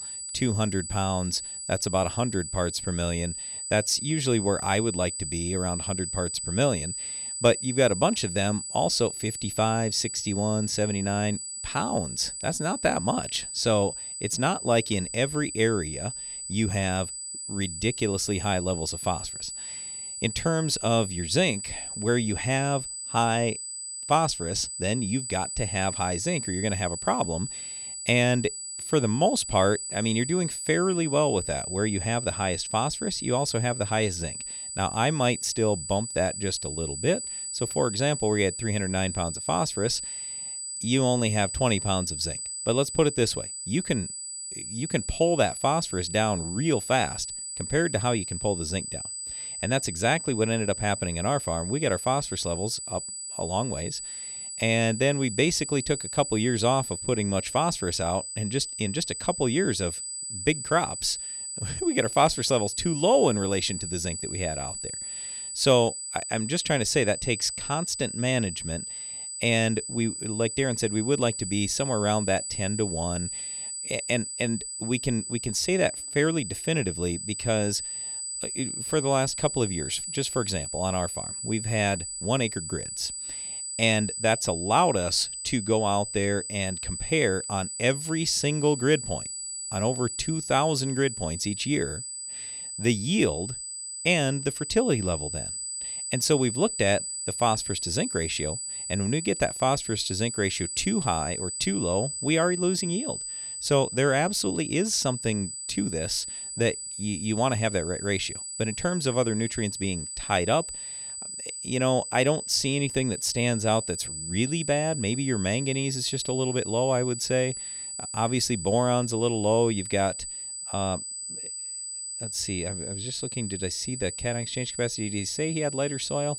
200 pounds, that's about 100 parts per million. That's usually where I would like to be, around 100 parts per million. But you've got a bunch of them also 55, 61, 79 pounds. That's not that much. So it's not like in every area you have ridiculously high levels of phosphorus. In terms of your zinc, where you have high, phosphorus then you've got to have high zinc or you're going to have a problem and for the most part i mean you're doing fairly well with that where you have the highest phosphorus you also have the highest zinc now I might still bump that just a little bit so for example where we had 309 pounds of phosphorus you only have 20 pounds of zinc but let's put it this way you can you can pull that phosphorus down real fast compared to how you can pull the zinc down and that's exactly what ended up happening in our farm we got our phosphorus levels up a long ways and then we basically took a couple years off of putting much phosphorus out and just in just a couple years of big crops we get our phosphorus levels too low in relation to the zinc that we had out there so i'm just trying to say that takes constant management and we like darren said we would like to be somewhere around that 10 to 1 and and we can we can say that fairly definitively because for the last couple of years, just for example, on our farm, we've had one acre grids. And that's allowed us to go out there and compare on every single grid point, on over 2,000 grid points each year, the yield and the fertility level, then. And so we've looked at. The phosphorus to zinc ratio, and when we get that phosphorus to zinc ratio too high or too low, we are losing yield. So there absolutely is something to this that you, you want to have that right ratio. But in terms of other nutrients being tied up, you know, I don't see anything that stands out that's really bad. Maybe your manganese is just a little bit low. I would say, obviously boron's a little low. You've got. Uh, let's see, I was just looking, did I see the cation exchange capacity? Did he say he had lighter soil?